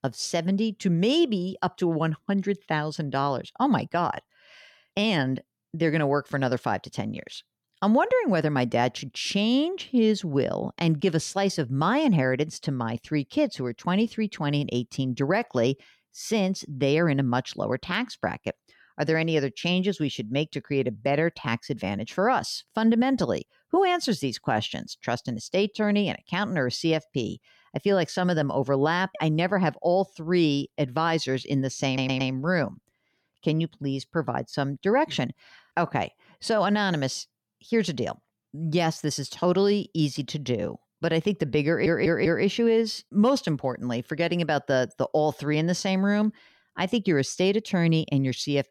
of 70 to maybe up to $100,000. Oh my God. And they're going to work for another five to 10 years. I'm wondering whether my dad should change his will and give a slice of my inheritance to my three kids who are 23, 20, and 18 directly, since they are in a much lower tax bracket. Are there any other changes we should make to create a better tax advantage for us? Fundamentally, who answers these questions? Trust an estate attorney, an accountant, or a CFP? I feel like some of them overlap. I never have all three advisors in the same room. Can you please provide some direction? Okay. So anonymous. Here's the deal. Yes, this is totally easy to do, but I think the bigger issue is, most importantly, forgetting about the the all three in the same room. I think you're a state attorney, and your